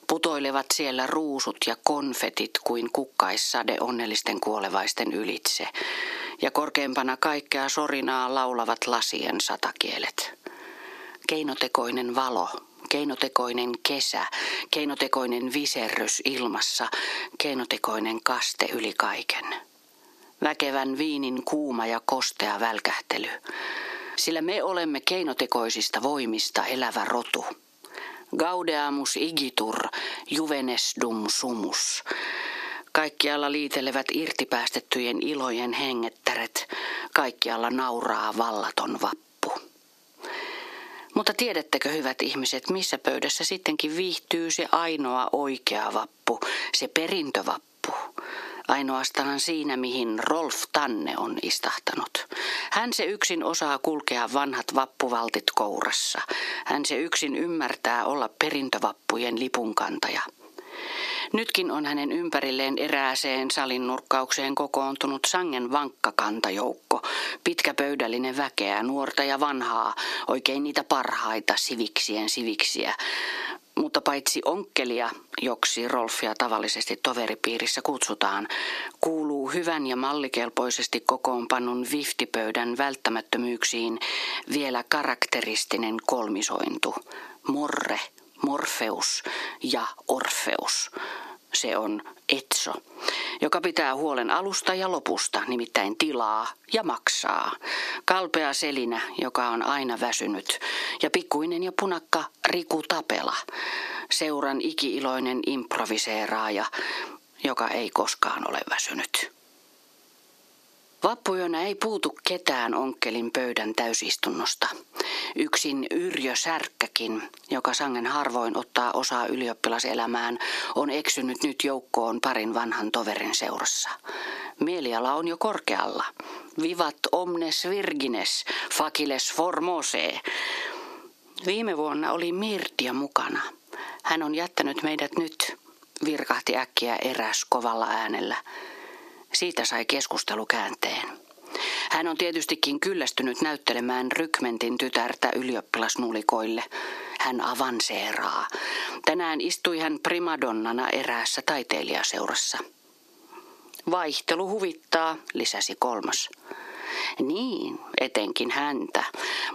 Putoilevat siellä ruusut ja konfetit kuin kukkaissade onnellisten kuolevaisten ylitse. Ja korkeimpana kaikkea sorinaa laulavat lasien satakielet. Keinotekoinen valo, keinotekoinen kesä, keinotekoinen viserrys ilmassa, keinotekoinen kaste yli kaiken. Väkevän viinin kuuma ja kostea välkähtely. Sillä me olemme keinotekoisista voimista elävä rotu. Gaudeamus igitur, juvenes dum sumus. Kaikkialla liitelevät irtipäästettyjen ilojen hengettäret. Kaikkialla nauraa vallaton vappu. Mutta tiedättekö, hyvät ihmiset, missä pöydässä sittenkin viihtyy se ainoa oikea vappu, se perintövappu. Ainoastaan siinä, mihin Rolf Tanne on istahtanut. Hän se yksin osaa kulkea vanhat vappuvaltit kourassa. Hän se yksin ymmärtää olla perintövappujen lipunkantaja. Nytkin on hänen ympärilleen erääseen salin nurkkaukseen kokoontunut sangen vankkakantajoukko, pitkäpöydällinen väkeä, nuorta ja vanhaa, oikein niitä parhaita siviksien siviksiä. Mutta paitsi onkkelia, joksi Rolfia tavallisesti toveripiirissä kutsutaan, kuuluu hyvän ja mallikelpoisesti kokoonpannun viftipöydän välttämättömyyksiin vielä karakteristinen kolmisointu, morre, morfeus ja orfeus se on etso, joka pitää huolen alusta ja lopusta, nimittäin tilaa ja maksaa. Kalpea selinä, joka on aina väsynyt, ja pikkuinen ja punakka Riku Tapela, seuran ikiiloinen improviseeraaja, joka ei koskaan ole väsynyt. Vappujona ei puutu ketään onkelin pöydän täysistunnosta. Yksin Yrjö Särkkäkin, joka sangen harvoin ottaa osaa ylioppilaselämään, on eksynyt nyt joukkoon parin vanhan toverin seurassa. Mieliala on jo korkealla. Vivat omnes virgines, fakiles formose. Viime vuonna oli Mirtia mukana. Hän on jättänyt meidät nyt, virkahti äkkiä eräs kovalla äänellä. Siitä sai keskustelu käänteen. Hän on tietystikin kyllästynyt näyttelemään rykmentin tytärtä ylioppilasnulikoille, hän avanseeraa. Tänään istui hän primadonnana eräässä taiteilijaseurassa. Vaihtelu huvittaa, lisäsi kolmas. Niin, etenkin häntä,